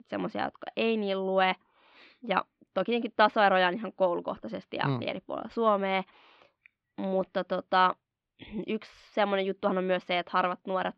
semmoisia, jotka ei niin lue, ja toki tietenkin tasa on ihan koulukohtaisesti ja mm. eri puolilla Suomea, mutta tota yksi semmoinen juttuhan on myös se, että harvat